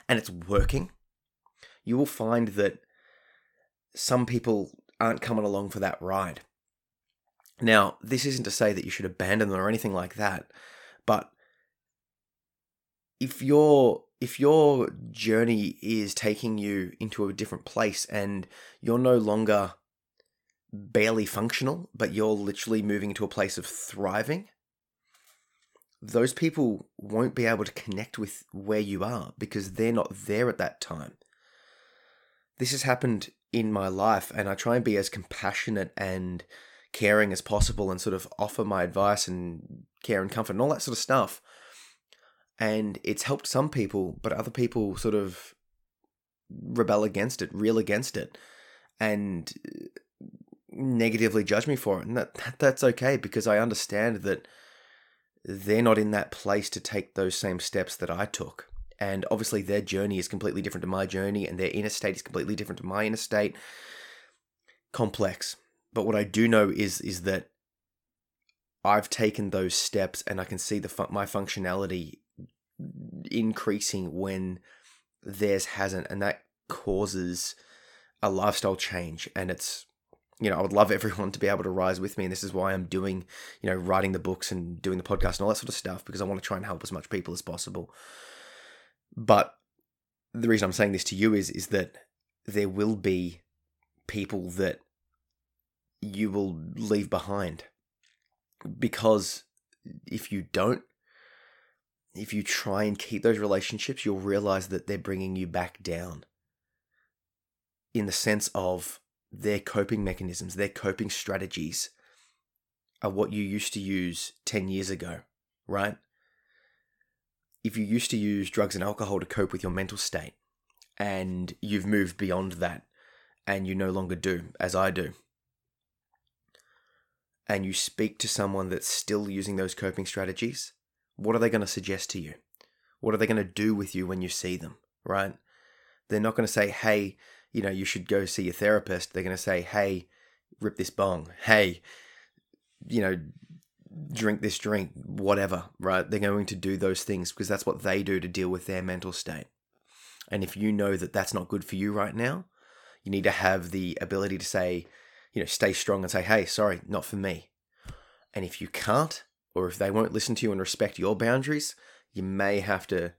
and it's working, you will find that some people Aren't coming along for that ride. Now, this isn't to say that you should abandon them or anything like that, but if your if your journey is taking you into a different place and you're no longer barely functional, but you're literally moving into a place of thriving, those people won't be able to connect with where you are because they're not there at that time. This has happened in my life, and I try and be as compassionate and caring as possible, and sort of offer my advice and care and comfort and all that sort of stuff. And it's helped some people, but other people sort of rebel against it, reel against it, and negatively judge me for it. And that, that, that's okay because I understand that they're not in that place to take those same steps that I took. And obviously, their journey is completely different to my journey, and their inner state is completely different to my inner state. Complex, but what I do know is is that I've taken those steps, and I can see the my functionality increasing when theirs hasn't, and that causes a lifestyle change. And it's you know, I would love everyone to be able to rise with me, and this is why I'm doing you know, writing the books and doing the podcast and all that sort of stuff because I want to try and help as much people as possible. But the reason I'm saying this to you is is that there will be people that you will leave behind because if you don't, if you try and keep those relationships, you'll realize that they're bringing you back down in the sense of their coping mechanisms, their coping strategies are what you used to use ten years ago, right? if you used to use drugs and alcohol to cope with your mental state and you've moved beyond that and you no longer do as i do and you speak to someone that's still using those coping strategies what are they going to suggest to you what are they going to do with you when you see them right they're not going to say hey you know you should go see a therapist they're going to say hey rip this bong hey you know Drink this drink, whatever, right? They're going to do those things because that's what they do to deal with their mental state. And if you know that that's not good for you right now, you need to have the ability to say, you know, stay strong and say, hey, sorry, not for me. And if you can't, or if they won't listen to you and respect your boundaries, you may have to